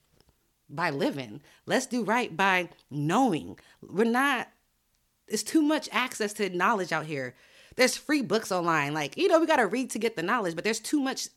by living let's do right by knowing we're not there's too much access to knowledge out here. There's free books online. Like, you know, we got to read to get the knowledge, but there's too much